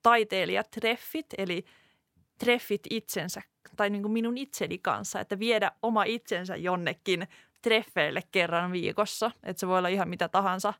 treffit, eli treffit itsensä tai niin minun itseni kanssa. Että viedä oma itsensä jonnekin treffeille kerran viikossa. Että se voi olla ihan mitä tahansa